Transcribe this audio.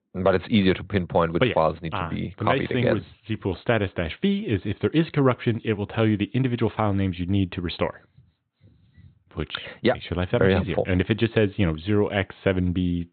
but it's easier to pinpoint which yes, files need uh, to be copied again. The nice thing with zpool-status-v is if there is corruption, it will tell you the individual file names you need to restore. Which yep. makes your life that Very much easier. Helpful. And if it just says, you know, 0x7b4